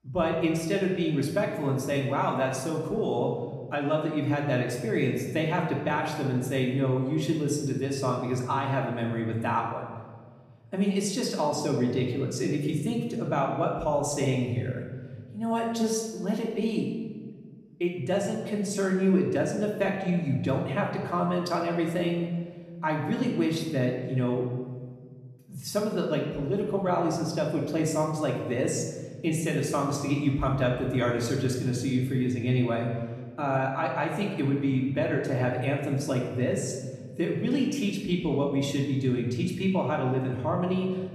But instead of being respectful and saying, Wow, that's so cool, I love that you've had that experience, they have to bash them and say, No, you should listen to this song because I have a memory with that one. I mean, it's just all so ridiculous. And if you think about what Paul's saying here, you know what, just let it be. It doesn't concern you. It doesn't affect you. You don't have to comment on everything. I really wish that, you know, some of the like political rallies and stuff would play songs like this instead of songs to get you pumped up that the artists are just going to sue you for using anyway. Uh, I, I think it would be better to have anthems like this that really teach people what we should be doing, teach people how to live in harmony,